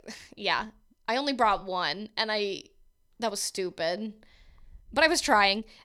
Yeah, I only brought one, and I that was stupid, but I was trying.